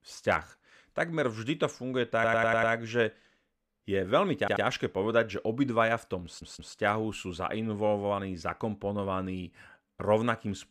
vzťah. Takmer vždy to funguje tak, že je veľmi ťažké povedať, že obidvaja v tom vzťahu sú zainvolvovaní, zakomponovaní rovnakým